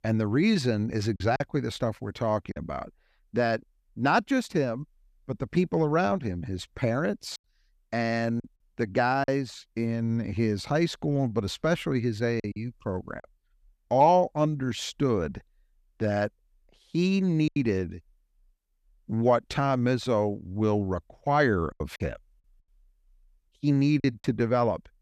and the reason is exactly the stuff we're talking about that not just him, but the people around him, his parents, and the guys in his high school, but especially his AAU program, all understood that he needed what Tom Izzo will require of him. He needed to develop